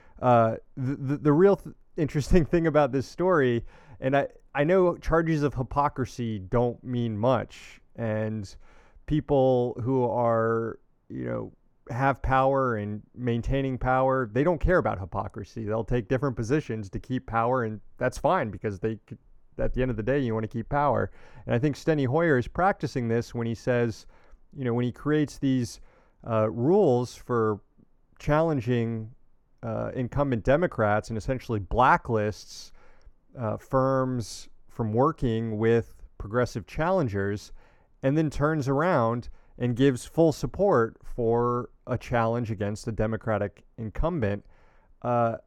uh, the, the, the real th- interesting thing about this story and I, I know charges of hypocrisy don't mean much and people who are you know have power and maintaining power they don't care about hypocrisy they'll take different positions to keep power and that's fine because they could, at the end of the day you want to keep power and i think steny hoyer is practicing this when he says you know when he creates these uh, rules for Challenging uh, incumbent Democrats and essentially blacklists uh, firms from working with progressive challengers and then turns around and gives full support for a challenge against a Democratic incumbent. Uh,